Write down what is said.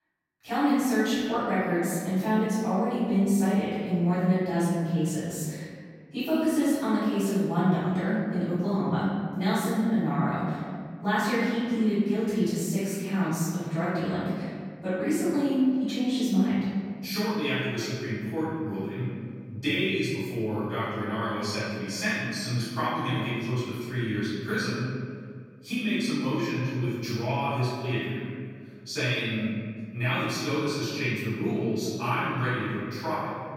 Kelman searched court records and found it's already been cited in more than a dozen cases. He focuses on the case of one doctor in Oklahoma, Nelson Enaro. Last year he pleaded guilty to 6 counts of drug dealing, but recently he changed his mind. Shortly after the Supreme Court ruling, days before Dr. Enaro is set to be sentenced and is probably going to get close to 3 years in prison, he makes a motion to withdraw his plea agreement, saying, Now that SCOTUS has changed the rules, I'm ready to go to trial.